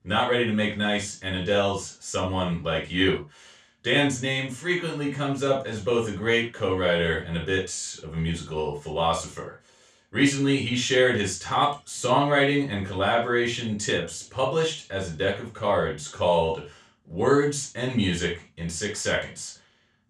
Not Ready to Make Nice and Adele's Someone Like You. Dan's name frequently comes up as both a great co writer and a bit of a musical philosopher. Recently, he shared his top songwriting and collaboration tips published as a deck of cards called Words and Music in Six Seconds.